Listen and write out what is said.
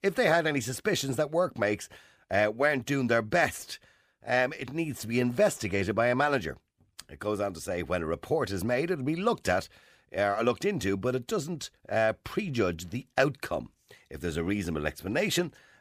if they had any suspicions that work makes uh, weren't doing their best, um, it needs to be investigated by a manager. It goes on to say when a report is made, it'll be looked at or looked into, but it doesn't uh, prejudge the outcome. If there's a reasonable explanation,